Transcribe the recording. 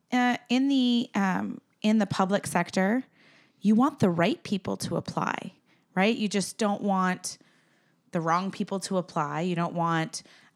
uh, in, the, um, in the public sector, you want the right people to apply, right? You just don't want the wrong people to apply you don't want